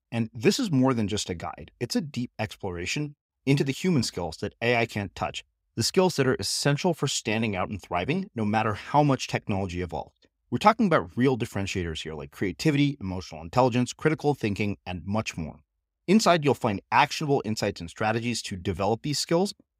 And this is more than just a guide. It's a deep exploration into the human skills that AI can't touch, the skills that are essential for standing out and thriving, no matter how much technology evolved. We're talking about real differentiators here, like creativity, emotional intelligence, critical thinking, and much more. Inside, you'll find actionable insights and strategies to develop these skills,